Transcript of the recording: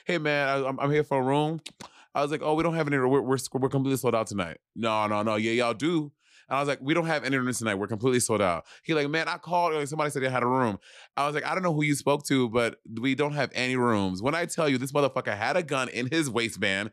"Hey man, I, I'm, I'm here for a room." I was like, "Oh, we don't have any. We're we're completely sold out tonight. No, no, no. Yeah, y'all do." And I was like, we don't have any rooms tonight. We're completely sold out. He like, man, I called. And somebody said they had a room. I was like, I don't know who you spoke to, but we don't have any rooms. When I tell you this motherfucker had a gun in his waistband